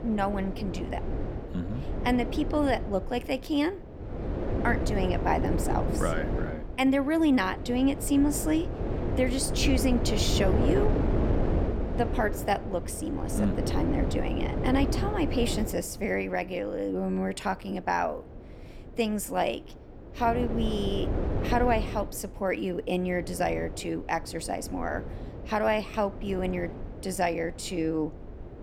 no one can do that mm-hmm. and the people that look like they can aren't doing it by themselves right right and they're really not doing it seamlessly they're just choosing to show you the parts that look seamless mm. at the time they're doing it. And I tell my patients this very regularly when we're talking about things like how do we how do I help support you in your desire to exercise more? How do I help you in your desire to